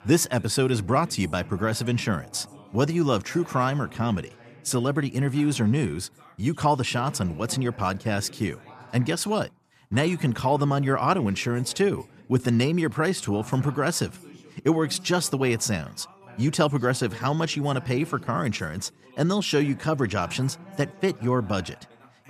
This episode is brought to you by Progressive Insurance. Whether you love true crime or comedy, celebrity interviews or news, you call the shots on What's in Your Podcast queue. And guess what? Now you can call them on your auto insurance too with the Name Your Price tool from Progressive. It works just the way it sounds. You tell Progressive how much you want to pay for car insurance, and they'll show you coverage options that fit your budget.